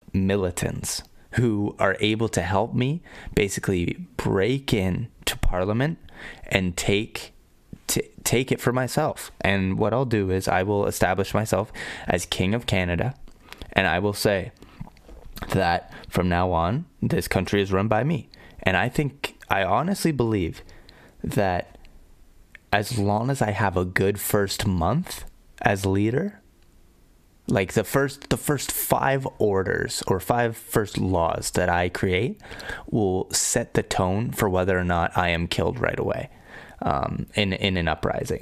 militants who are able to help me basically break in to parliament and take t- take it for myself and what i'll do is i will establish myself as king of canada and i will say that from now on this country is run by me and i think i honestly believe that as long as i have a good first month as leader like the first, the first five orders or five first laws that I create will set the tone for whether or not I am killed right away, um, in, in an